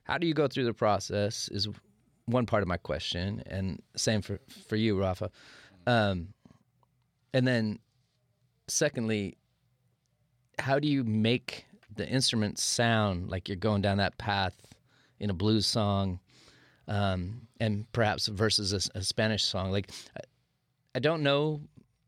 How do you go through the process? Is one part of my question, and same for for you, Rafa. Um, and then, secondly, how do you make the instrument sound like you're going down that path in a blues song um, and perhaps versus a, a Spanish song? Like, I, I don't know